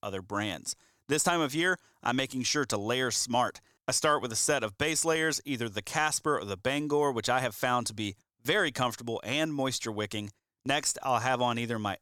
other brands. This time of year, I'm making sure to layer smart. I start with a set of base layers, either the Casper or the Bangor, which I have found to be very comfortable and moisture wicking. Next, I'll have on either my